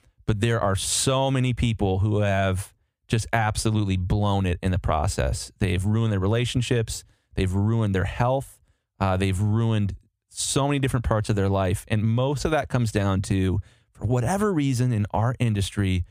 but there are so many people who have just absolutely blown it in the process. They've ruined their relationships, they've ruined their health, uh, they've ruined so many different parts of their life. And most of that comes down to, for whatever reason, in our industry,